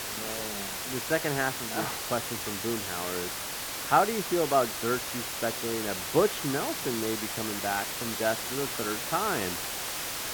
here I am. the second half of this oh. question from Boomhauer is how do you feel about Dirt She's speculating that Butch Nelson may be coming back from death for the third time?